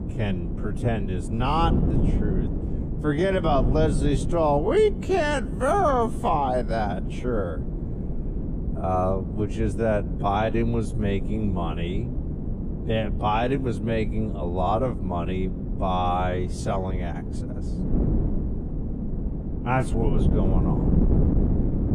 can pretend is not the truth. Forget about Leslie Stahl; we can't verify that. Sure, uh, which is that Biden was making money. Biden was making a lot of money by selling access. That's what was going on.